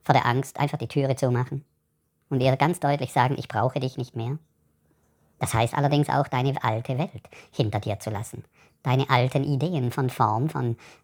vor der Angst einfach die Türe zumachen und ihr ganz deutlich sagen, ich brauche dich nicht mehr? Das heißt allerdings auch deine alte Welt hinter dir zu lassen. Deine alten Ideen von Form, von